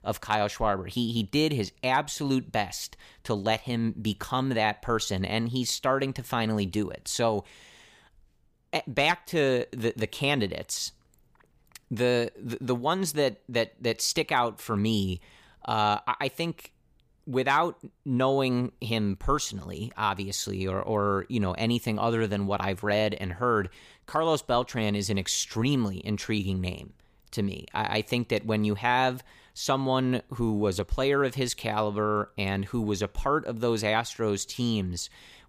of Kyle Schwarber. He, he did his absolute best to let him become that person. And he's starting to finally do it. So back to the, the candidates, the, the ones that, that, that stick out for me, uh, I think, without knowing him personally, obviously, or, or, you know, anything other than what I've read and heard, Carlos Beltran is an extremely intriguing name. To me, I think that when you have someone who was a player of his caliber and who was a part of those Astros teams,